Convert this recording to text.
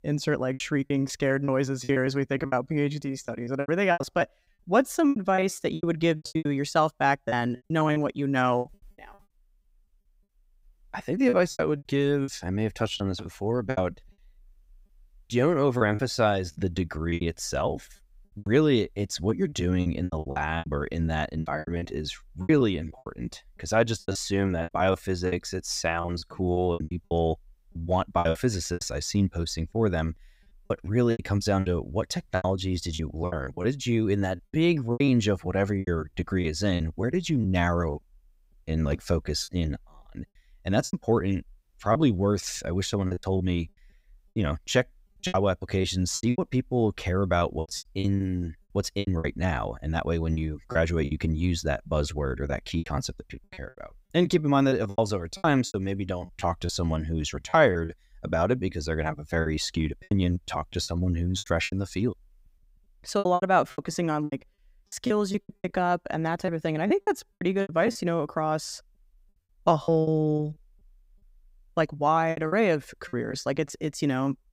Insert like shrieking, scared noises here as we think about PhD studies and everything else. But what's some advice that you would give to yourself back then, knowing what you know now? I think the advice I would give, I may have touched on this before, about don't overemphasize the degree itself. Really, it's what you're doing in the lab or in that environment is really important because I just assume that biophysics it sounds cool and people want biophysicists. I've seen posting for them, but really, it comes down to what technologies did you learn? What did you in that big range of whatever your degree is in? Where did you narrow and like focus in on? And that's important, probably worth. I wish someone had told me, you know, check. Job applications, see what people care about, what's in what's in right now. And that way when you graduate, you can use that buzzword or that key concept that people care about. And keep in mind that it evolves over time. So maybe don't talk to someone who's retired about it because they're gonna have a very skewed opinion. Talk to someone who's fresh in the field. So a lot about focusing on like skills you could pick up and that type of thing. And I think that's pretty good advice, you know, across a whole like wide array of careers. Like it's it's, you know